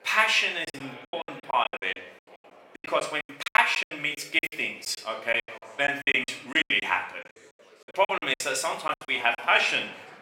passion is an important part of it because when passion meets giftings, okay, then things really happen. The problem is that sometimes we have passion,